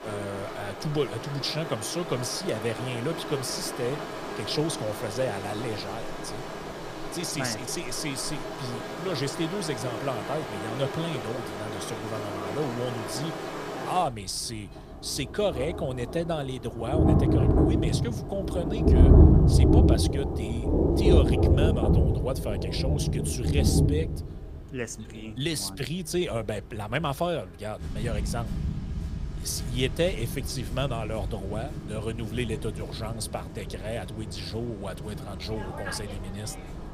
Euh, à, tout bo- à tout bout de champ comme ça, comme s'il n'y avait rien là, puis comme si c'était quelque chose qu'on faisait à la légère, tu sais. Puis là, j'ai ces deux exemples en tête, mais il y en a plein d'autres venant de ce gouvernement-là où on nous dit « Ah, mais c'est, c'est correct, qu'on était dans les droits, on était correct. » Oui, mais est-ce que vous comprenez que c'est pas parce que tu es théoriquement dans ton droit de faire quelque chose que tu respectes l'esprit, tu l'esprit, ouais. sais. Euh, ben, la même affaire, regarde, le meilleur exemple. Ils étaient effectivement dans leur droit de renouveler l'état d'urgence par décret à tous les 10 jours ou à tous les 30 jours au Conseil des ministres.